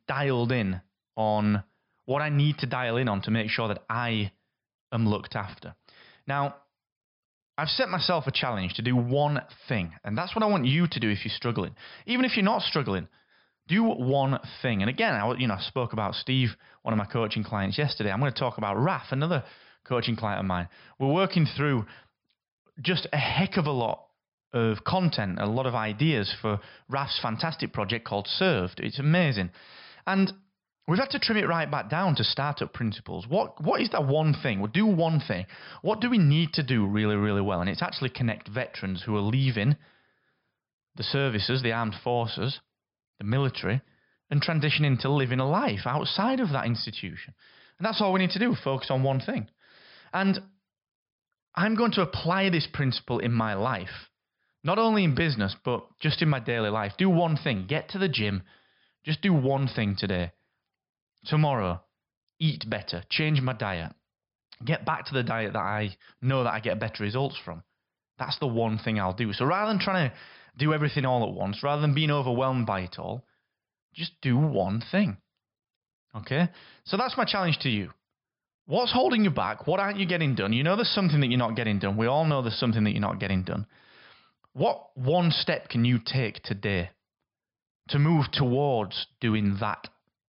dialed in on what I need to dial in on to make sure that I am looked after. Now, I've set myself a challenge to do one thing, and that's what I want you to do if you're struggling. Even if you're not struggling, do one thing. And again, I, you know, I spoke about Steve, one of my coaching clients yesterday. I'm going to talk about Raf, another coaching client of mine. We're working through just a heck of a lot of content, a lot of ideas for Raf's fantastic project called Served. It's amazing. And we've had to trim it right back down to startup principles. what, what is that one thing? We'll do one thing. what do we need to do really, really well? and it's actually connect veterans who are leaving the services, the armed forces, the military, and transitioning to living a life outside of that institution. and that's all we need to do, focus on one thing. and i'm going to apply this principle in my life, not only in business, but just in my daily life. do one thing. get to the gym. just do one thing today. Tomorrow, eat better, change my diet. Get back to the diet that I know that I get better results from. That's the one thing I'll do. So rather than trying to do everything all at once, rather than being overwhelmed by it all, just do one thing. Okay? So that's my challenge to you. What's holding you back? What aren't you getting done? You know there's something that you're not getting done. We all know there's something that you're not getting done. What one step can you take today to move towards doing that?